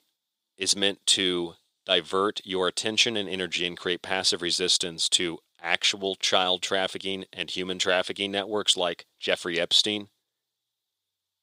is meant to divert your attention and energy and create passive resistance to actual child trafficking and human trafficking networks like Jeffrey Epstein?